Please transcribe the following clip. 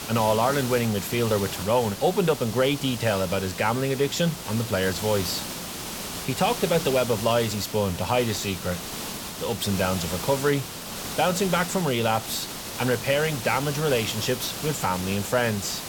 an All Ireland-winning midfielder with Tyrone, opened up in great detail about his gambling addiction. On the player's voice, he talked about the web of lies he spun to hide his secret, the ups and downs of recovery, bouncing back from relapse, and repairing damaged relationships with family and friends.